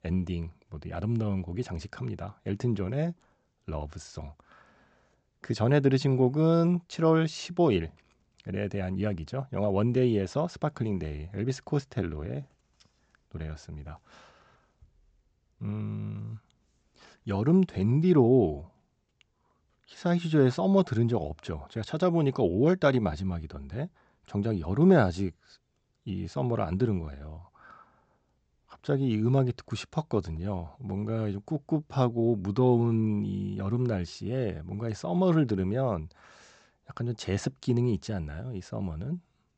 엔딩 모두 아름다운 곡이 장식합니다. 엘튼 존의 러브송. 그 전에 들으신 곡은 7월 15일에 대한 이야기죠. 영화 원데이에서 스파클링데이 엘비스 코스텔로의 노래였습니다. 음. 여름 된 뒤로 희사히시조의 썸머 들은 적 없죠. 제가 찾아보니까 5월 달이 마지막이던데 정작 여름에 아직 이 썸머를 안 들은 거예요. 갑자기 이 음악이 듣고 싶었거든요. 뭔가 좀 꿉꿉하고 무더운 이 여름 날씨에 뭔가 이 서머를 들으면 약간 좀 제습 기능이 있지 않나요? 이 서머는